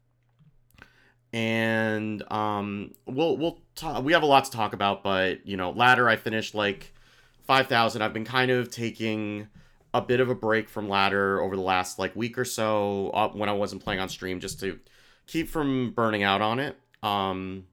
and um, we'll we'll talk. We have a lot to talk about. But you know, ladder. I finished like 5,000. I've been kind of taking a bit of a break from ladder over the last like week or so uh, when I wasn't playing on stream, just to keep from burning out on it. Um...